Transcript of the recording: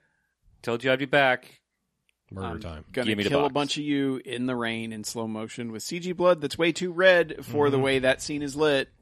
told you I'd be back. Murder I'm time. Gonna, gonna kill a bunch of you in the rain in slow motion with CG blood that's way too red for mm-hmm. the way that scene is lit.